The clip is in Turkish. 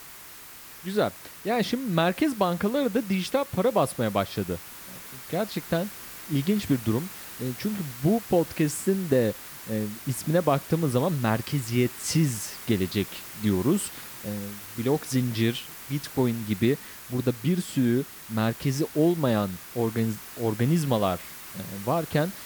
Güzel. Yani şimdi merkez bankaları da dijital para basmaya başladı. Gerçekten ilginç bir durum. Çünkü bu podcast'in de ismine baktığımız zaman merkeziyetsiz gelecek diyoruz. Blok zincir, bitcoin gibi burada bir sürü merkezi olmayan organizmalar varken